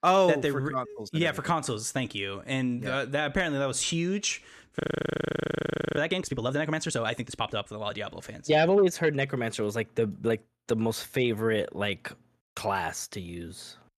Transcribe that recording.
oh that they for were, that yeah for consoles thank you and yeah. uh, that apparently that was huge for that game because people love the necromancer so i think this popped up for a lot of diablo fans yeah i've always heard necromancer was like the like the most favorite like class to use